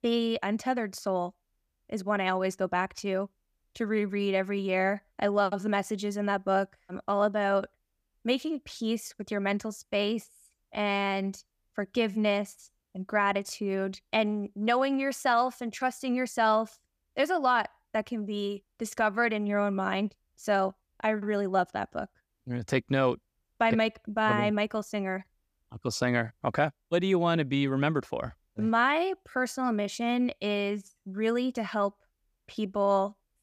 the untethered soul is one i always go back to to reread every year i love the messages in that book i'm all about making peace with your mental space and forgiveness and gratitude and knowing yourself and trusting yourself there's a lot that can be discovered in your own mind so i really love that book i'm gonna take note by mike by okay. michael singer michael singer okay what do you want to be remembered for my personal mission is really to help people